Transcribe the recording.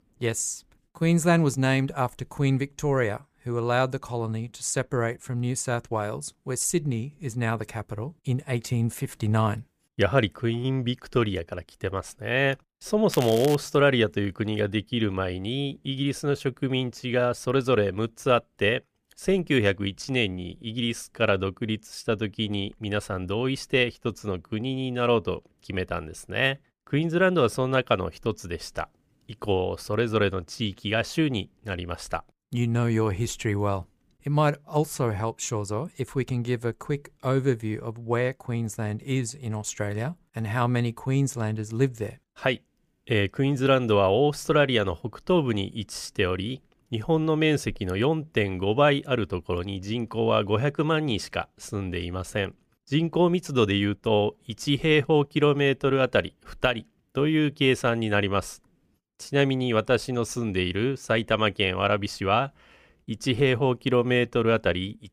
Yes. Queensland was named after Queen Victoria. やはりクイーン・ビクトリアから来てますねそもそもオーストラリアという国ができる前にイギリスの植民地がそれぞれ6つあって1901年にイギリスから独立した時に皆さん同意して一つの国になろうと決めたんですねクイーンズランドはその中の一つでした以降それぞれの地域が州になりましたはい、えー、クイーンズランドはオーストラリアの北東部に位置しており、日本の面積の4.5倍あるところに人口は500万人しか住んでいません。人口密度で言うと、1平方キロメートルあたり2人という計算になります。ちなみに私の住んでいる埼玉県蕨市は1平方キロメートルあたり